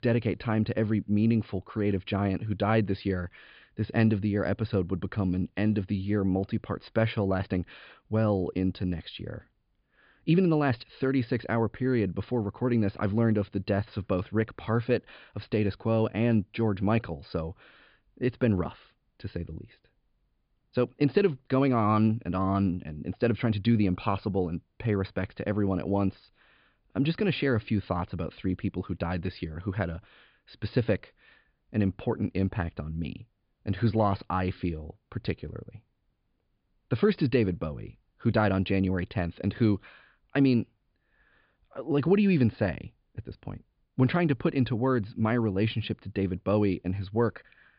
dedicate time to every meaningful creative giant who died this year, this end of the year episode would become an end of the year multi-part special lasting well into next year. even in the last 36-hour period before recording this, i've learned of the deaths of both rick parfitt of status quo and george michael. so it's been rough, to say the least. So instead of going on and on, and instead of trying to do the impossible and pay respects to everyone at once, I'm just going to share a few thoughts about three people who died this year who had a specific and important impact on me and whose loss I feel particularly. The first is David Bowie, who died on January 10th, and who I mean, like, what do you even say at this point? When trying to put into words my relationship to David Bowie and his work,